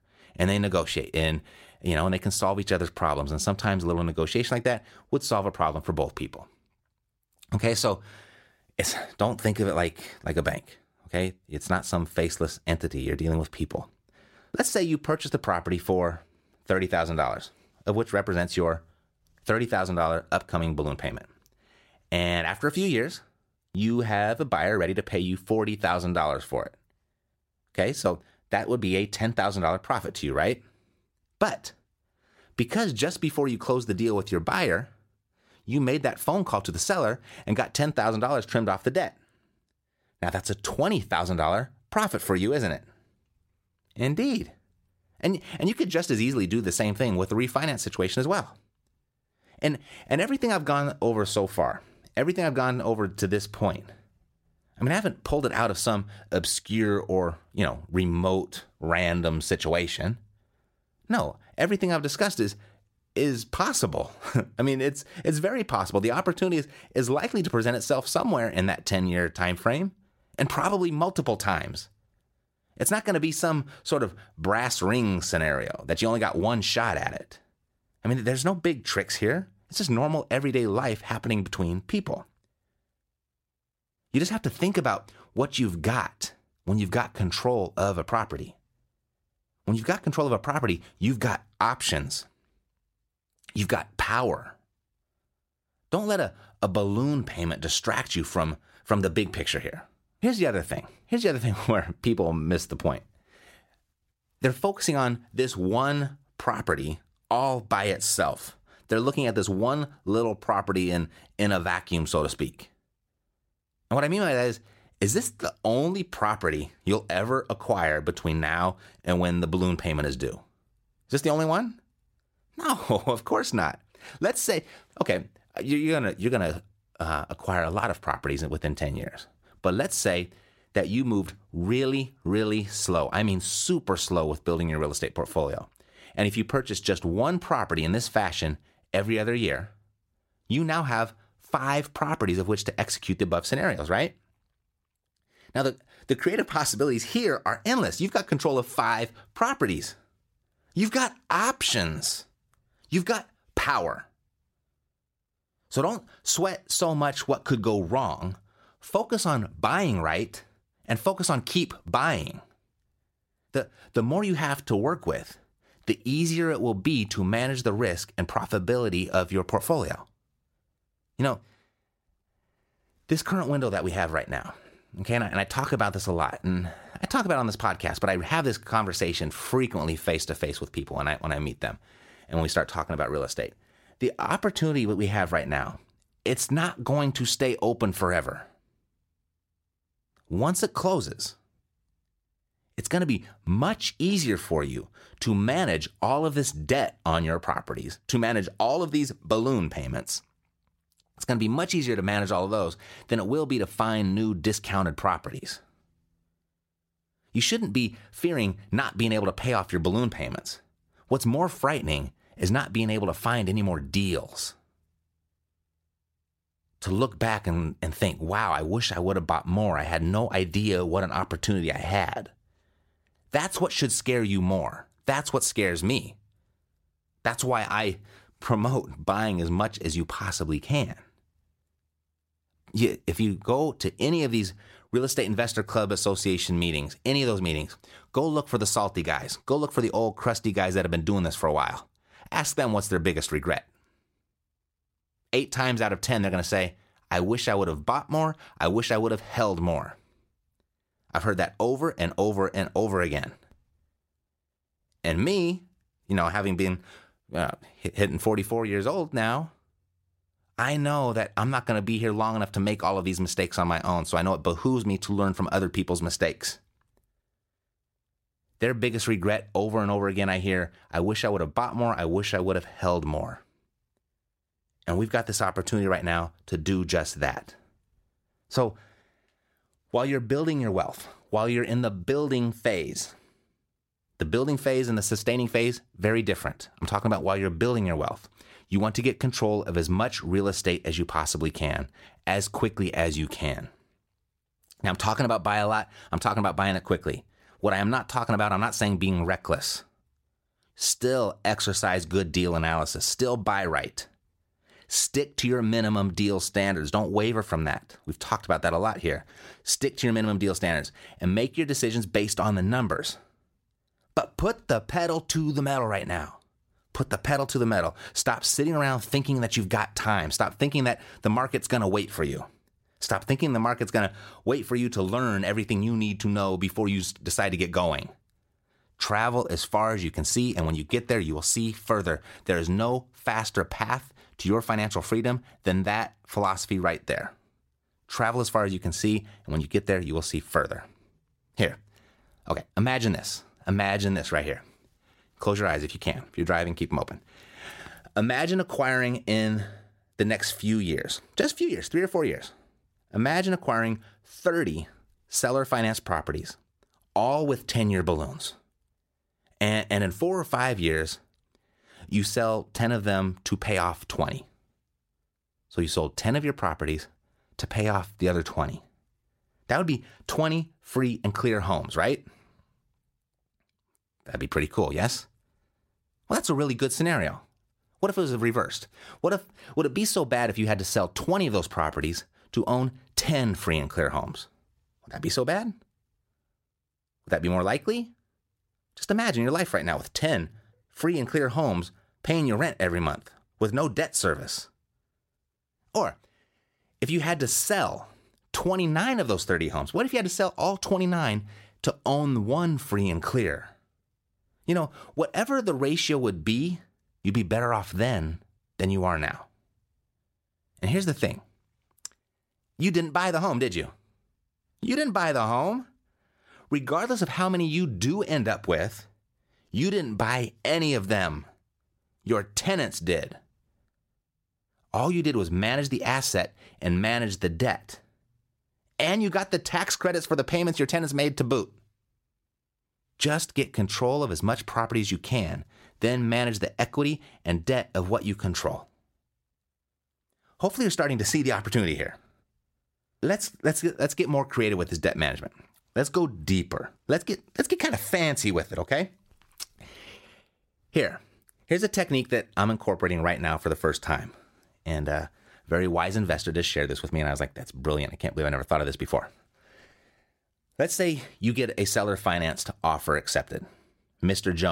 and they negotiate, and you know, and they can solve each other's problems. And sometimes a little negotiation like that would solve a problem for both people. Okay, so, it's, don't think of it like like a bank okay it's not some faceless entity you're dealing with people let's say you purchased the property for $30000 of which represents your $30000 upcoming balloon payment and after a few years you have a buyer ready to pay you $40000 for it okay so that would be a $10000 profit to you right but because just before you close the deal with your buyer you made that phone call to the seller and got $10000 trimmed off the debt now that's a $20000 profit for you, isn't it? indeed. And, and you could just as easily do the same thing with the refinance situation as well. And, and everything i've gone over so far, everything i've gone over to this point, i mean, i haven't pulled it out of some obscure or, you know, remote, random situation. no, everything i've discussed is, is possible. i mean, it's, it's very possible. the opportunity is, is likely to present itself somewhere in that 10-year time frame. And probably multiple times. It's not gonna be some sort of brass ring scenario that you only got one shot at it. I mean, there's no big tricks here. It's just normal everyday life happening between people. You just have to think about what you've got when you've got control of a property. When you've got control of a property, you've got options, you've got power. Don't let a, a balloon payment distract you from, from the big picture here. Here's the other thing. Here's the other thing where people miss the point. They're focusing on this one property all by itself. They're looking at this one little property in, in a vacuum so to speak. And what I mean by that is, is this the only property you'll ever acquire between now and when the balloon payment is due? Is this the only one? No, of course not. Let's say, okay, you're gonna you're gonna uh, acquire a lot of properties within 10 years. But let's say that you moved really, really slow. I mean, super slow with building your real estate portfolio. And if you purchase just one property in this fashion every other year, you now have five properties of which to execute the above scenarios, right? Now, the, the creative possibilities here are endless. You've got control of five properties, you've got options, you've got power. So don't sweat so much what could go wrong focus on buying right and focus on keep buying. The, the more you have to work with, the easier it will be to manage the risk and profitability of your portfolio. you know, this current window that we have right now, okay? and i, and I talk about this a lot, and i talk about it on this podcast, but i have this conversation frequently face to face with people when I, when I meet them, and when we start talking about real estate, the opportunity that we have right now, it's not going to stay open forever. Once it closes, it's going to be much easier for you to manage all of this debt on your properties, to manage all of these balloon payments. It's going to be much easier to manage all of those than it will be to find new discounted properties. You shouldn't be fearing not being able to pay off your balloon payments. What's more frightening is not being able to find any more deals. To look back and, and think, wow, I wish I would have bought more. I had no idea what an opportunity I had. That's what should scare you more. That's what scares me. That's why I promote buying as much as you possibly can. Yeah, if you go to any of these real estate investor club association meetings, any of those meetings, go look for the salty guys. Go look for the old crusty guys that have been doing this for a while. Ask them what's their biggest regret. Eight times out of 10, they're going to say, I wish I would have bought more. I wish I would have held more. I've heard that over and over and over again. And me, you know, having been uh, hitting 44 years old now, I know that I'm not going to be here long enough to make all of these mistakes on my own. So I know it behooves me to learn from other people's mistakes. Their biggest regret over and over again, I hear, I wish I would have bought more. I wish I would have held more. And we've got this opportunity right now to do just that. So while you're building your wealth, while you're in the building phase, the building phase and the sustaining phase, very different. I'm talking about while you're building your wealth, you want to get control of as much real estate as you possibly can, as quickly as you can. Now, I'm talking about buy a lot, I'm talking about buying it quickly. What I am not talking about, I'm not saying being reckless, still exercise good deal analysis, still buy right. Stick to your minimum deal standards. Don't waver from that. We've talked about that a lot here. Stick to your minimum deal standards and make your decisions based on the numbers. But put the pedal to the metal right now. Put the pedal to the metal. Stop sitting around thinking that you've got time. Stop thinking that the market's going to wait for you. Stop thinking the market's going to wait for you to learn everything you need to know before you decide to get going. Travel as far as you can see, and when you get there, you will see further. There is no faster path. To your financial freedom, then that philosophy right there. Travel as far as you can see, and when you get there, you will see further. Here, okay, imagine this. Imagine this right here. Close your eyes if you can. If you're driving, keep them open. Imagine acquiring in the next few years, just few years, three or four years, imagine acquiring 30 seller finance properties, all with 10-year balloons. And, and in four or five years, you sell 10 of them to pay off 20. So you sold 10 of your properties to pay off the other 20. That would be 20 free and clear homes, right? That'd be pretty cool, yes? Well, that's a really good scenario. What if it was reversed? What if would it be so bad if you had to sell 20 of those properties to own 10 free and clear homes? Would that be so bad? Would that be more likely? Just imagine your life right now with 10 Free and clear homes paying your rent every month with no debt service. Or if you had to sell 29 of those 30 homes, what if you had to sell all 29 to own one free and clear? You know, whatever the ratio would be, you'd be better off then than you are now. And here's the thing you didn't buy the home, did you? You didn't buy the home. Regardless of how many you do end up with, you didn't buy any of them, your tenants did. All you did was manage the asset and manage the debt, and you got the tax credits for the payments your tenants made to boot. Just get control of as much property as you can, then manage the equity and debt of what you control. Hopefully, you're starting to see the opportunity here. Let's let's let's get more creative with this debt management. Let's go deeper. Let's get let's get kind of fancy with it. Okay. Here, here's a technique that I'm incorporating right now for the first time, and a very wise investor just shared this with me, and I was like, "That's brilliant! I can't believe I never thought of this before." Let's say you get a seller financed offer accepted. Mr.